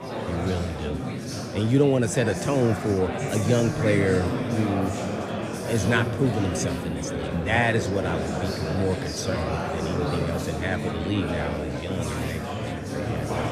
You really do. And you don't want to set a tone for a young player who has not proven himself in this league. Mm-hmm. That is what I would be con- more concerned with than anything else in half of the league now is young. I mean, they, what do you say? You had